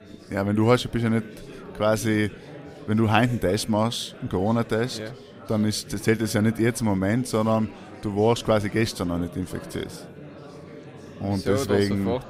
ja, wenn du hast, bist ja nicht quasi, wenn du Test machst, einen Corona-Test, yeah. dann ist, das hält es ja nicht jetzt im Moment, sondern du warst quasi gestern noch nicht infektiös. Und so, deswegen. Du